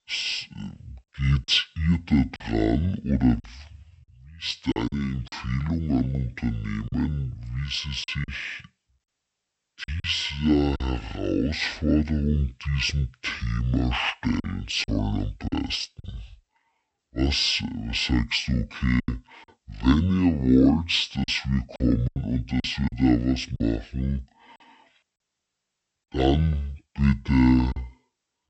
geht's ihr da dran oder wie ist deine Empfehlung an Unternehmen, wie sie sich dieser Herausforderung diesem Thema stellen sollen am besten? Was sagst du, okay, wenn ihr wollt, dass wir kommen und dass wir da was machen, dann bitte